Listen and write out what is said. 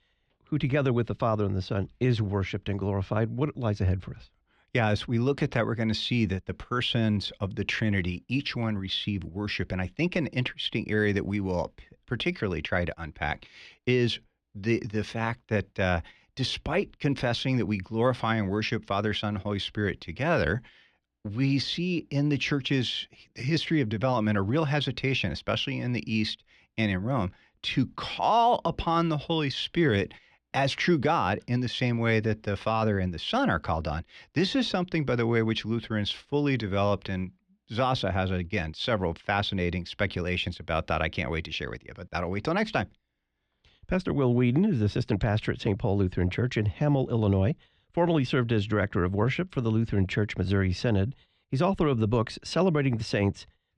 who together with the Father and the Son is worshiped and glorified. What lies ahead for us? Yeah, as we look at that, we're going to see that the persons of the Trinity, each one receive worship. And I think an interesting area that we will particularly try to unpack is the, the fact that uh, despite confessing that we glorify and worship Father, Son, Holy Spirit together, we see in the church's history of development a real hesitation, especially in the East and in Rome, to call upon the Holy Spirit as true God in the same way that the Father and the Son are called on. This is something, by the way, which Lutherans fully developed, and Zasa has, again, several fascinating speculations about that I can't wait to share with you, but that'll wait till next time. Pastor Will Whedon is assistant pastor at St. Paul Lutheran Church in Hamel, Illinois. Formerly served as director of worship for the Lutheran Church Missouri Synod. He's author of the books Celebrating the Saints,